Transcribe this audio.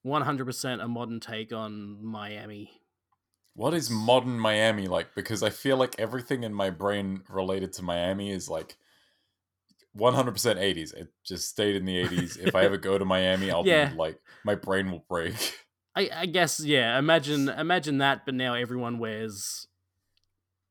a modern take on miami what is modern miami like because i feel like everything in my brain related to miami is like 100% 80s it just stayed in the 80s if i ever go to miami i'll yeah. be like my brain will break I, I guess yeah imagine imagine that but now everyone wears